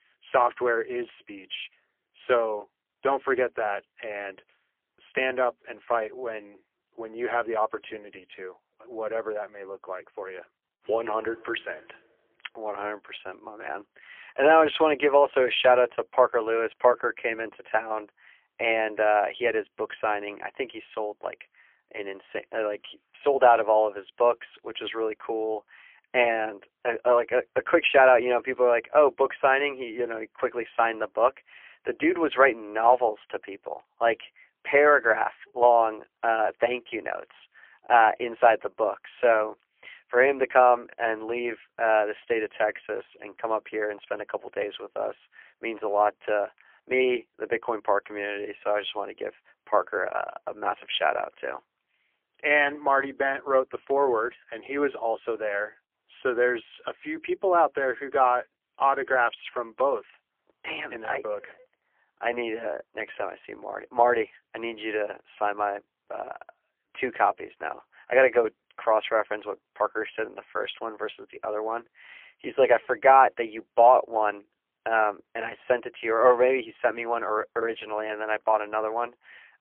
Software is speech. So don't forget that and. Stand up and fight when when you have the opportunity to whatever that may look like for you. One hundred percent, one hundred percent, my man. And then I just want to give also a shout out to Parker Lewis. Parker came into town and uh, he had his book signing. I think he sold like an insane, uh, like sold out of all of his books, which was really cool. And a, a, like a, a quick shout out, you know, people are like, "Oh, book signing." He you know he quickly signed the book. The dude was writing novels to people, like paragraph long uh thank you notes uh inside the book so for him to come and leave uh, the state of texas and come up here and spend a couple days with us means a lot to me the bitcoin park community so i just want to give parker a, a massive shout out to and marty bent wrote the foreword and he was also there so there's a few people out there who got autographs from both Damn, in that book I need uh, next time I see Marty, Marty, I need you to sign my uh, two copies now. I got to go cross-reference what Parker said in the first one versus the other one. He's like, I forgot that you bought one um, and I sent it to you, or, or maybe he sent me one or originally, and then I bought another one.